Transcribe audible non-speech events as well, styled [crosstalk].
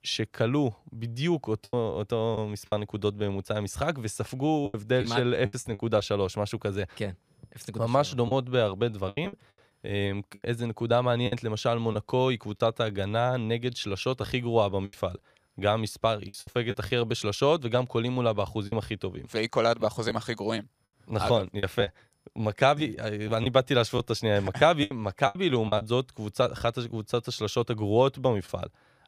שכלו בדיוק אותו, אותו מספר נקודות בממוצע המשחק וספגו הבדל [אנ gin] של 0.3, משהו כזה. כן, 0.3. ממש [אנ] [אנ] [אנ] [אנ] דומות בהרבה [אנ] דברים. איזה נקודה מעניינת, למשל מונקו היא קבוצת ההגנה נגד שלשות הכי גרועה במפעל. גם מספר, היא סופגת הכי הרבה שלשות וגם קולעים מולה באחוזים הכי טובים. והיא קולעת באחוזים הכי גרועים. נכון, עד... יפה. מכבי, אני באתי להשוות את השנייה עם מכבי, [laughs] מכבי לעומת זאת, אחת קבוצות השלשות הגרועות במפעל.